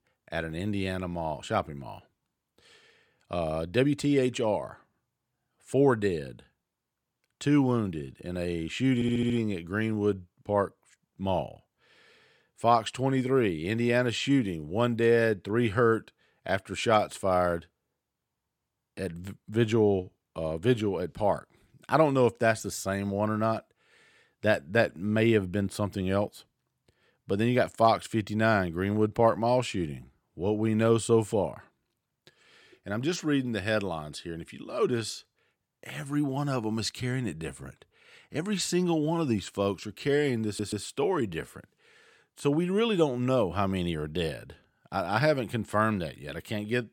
at an indiana mall shopping mall uh wthr four dead two wounded in a shooting at greenwood park mall fox 23 indiana shooting one dead three hurt after shots fired at vigil, uh, vigil at park. I don't know if that's the same one or not. That that may have been something else. But then you got Fox fifty nine Greenwood Park Mall shooting. What we know so far. And I'm just reading the headlines here. And if you notice, every one of them is carrying it different. Every single one of these folks are carrying this story different. So we really don't know how many are dead. I, I haven't confirmed that yet. I can't get